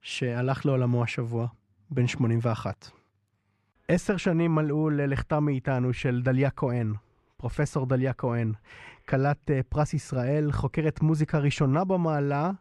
שהלך לעולמו השבוע, בן 81. עשר שנים מלאו ללכתה מאיתנו של דליה כהן, פרופסור דליה כהן, כלת פרס ישראל, חוקרת מוזיקה ראשונה במעלה